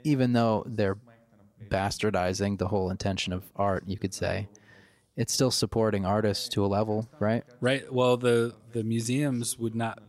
even though they're bastardizing the whole intention of art, you could say it's still supporting artists to a level, right? Right. Well, the, the museums would not